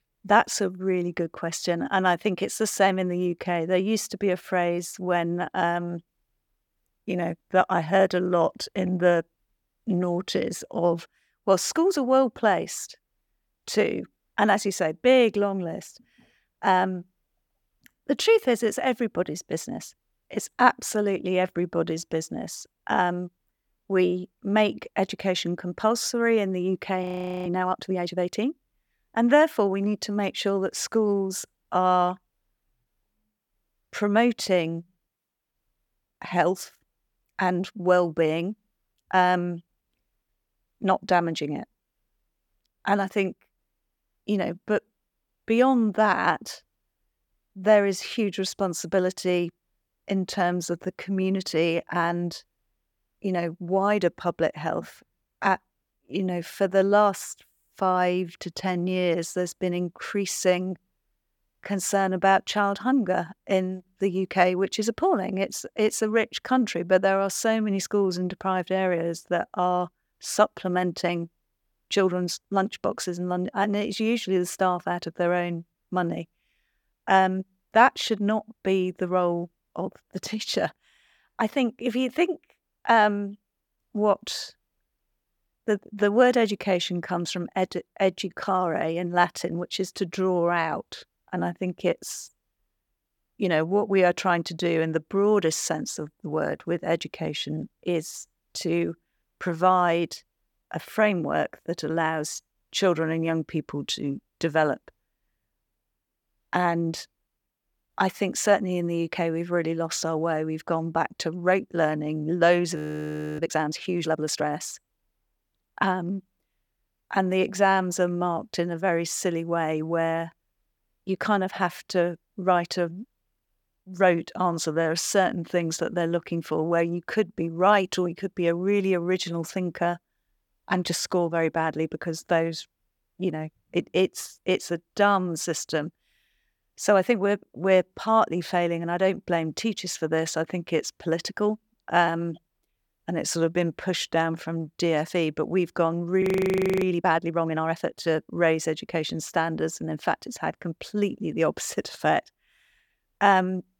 that's a really good question and I think it's the same in the UK there used to be a phrase when um you know that I heard a lot in the noughties of well, schools are well placed too, and as you say, big long list. Um, the truth is, it's everybody's business. It's absolutely everybody's business. Um, we make education compulsory in the UK now up to the age of eighteen, and therefore we need to make sure that schools are promoting health. And well-being, um, not damaging it. And I think, you know, but beyond that, there is huge responsibility in terms of the community and, you know, wider public health. At, you know, for the last five to ten years, there's been increasing concern about child hunger in the uk which is appalling it's it's a rich country but there are so many schools in deprived areas that are supplementing children's lunch boxes in London, and it's usually the staff out of their own money um, that should not be the role of the teacher i think if you think um, what the the word education comes from ed, educare in latin which is to draw out and I think it's, you know, what we are trying to do in the broadest sense of the word with education is to provide a framework that allows children and young people to develop. And I think certainly in the UK we've really lost our way. We've gone back to rote learning, loads of exams, huge level of stress, um, and the exams are marked in a very silly way where. You kind of have to write a rote answer. There are certain things that they're looking for where you could be right or you could be a really original thinker and just score very badly because those, you know, it, it's it's a dumb system. So I think we're we're partly failing, and I don't blame teachers for this. I think it's political. Um, and it's sort of been pushed down from DFE, but we've gone really badly wrong in our effort to raise education standards. And in fact, it's had completely the opposite effect. Um,